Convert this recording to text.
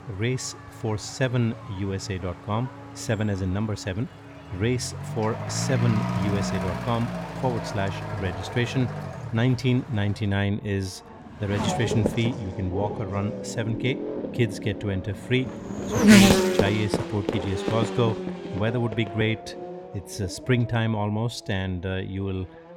race47usa.com. Seven as in number seven. Race47usa.com forward slash registration. 1999 is the registration fee. You can walk or run 7k. Kids get to enter free. So please जाइए support कीजिए इस cause को the Vaid would be great it's spring time almost and you will